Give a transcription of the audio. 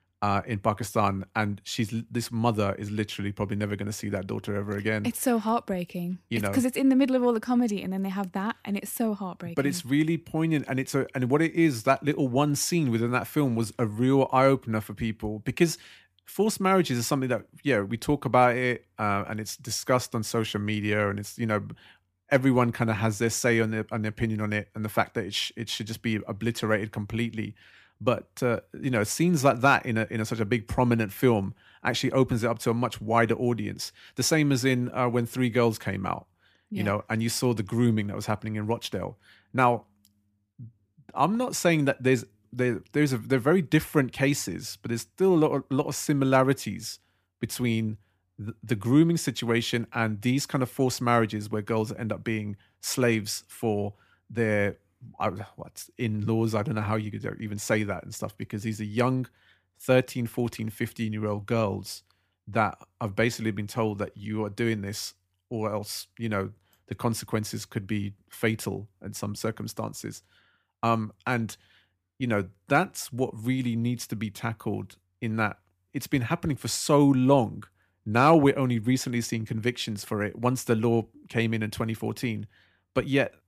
in Pakistan. And she's this mother is literally probably never going to see that daughter ever again. It's so heartbreaking, because it's, it's in the middle of all the comedy, and then they have that, and it's so heartbreaking. But it's really poignant, and it's a, and what it is that little one scene within that film was a real eye opener for people because forced marriages is something that yeah we talk about it uh, and it's discussed on social media and it's you know everyone kind of has their say on the their opinion on it and the fact that it sh- it should just be obliterated completely but uh, you know scenes like that in a, in a such a big prominent film actually opens it up to a much wider audience the same as in uh, when three girls came out yeah. you know and you saw the grooming that was happening in rochdale now i'm not saying that there's they, there's a, they're very different cases but there's still a lot of, a lot of similarities between the, the grooming situation and these kind of forced marriages where girls end up being slaves for their in-laws I don't know how you could even say that and stuff because these are young 13, 14, 15 year old girls that have basically been told that you are doing this or else you know the consequences could be fatal in some circumstances um, and you know, that's what really needs to be tackled in that it's been happening for so long. Now we're only recently seeing convictions for it once the law came in in 2014. But yet